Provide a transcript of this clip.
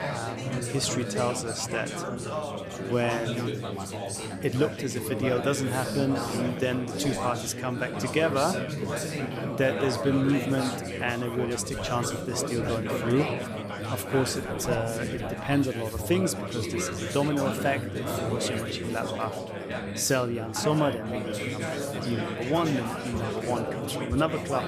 um, history tells us that when it looked as if a deal doesn't happen, and then the two parties come back together, that there's been movement and a realistic chance of this deal going through. Of course, it uh, it depends on a lot of things because this is a domino effect. If Borussia Mönchengladbach sell Jan Sommer, then they need a number, new number one. Then a new number one comes from another club.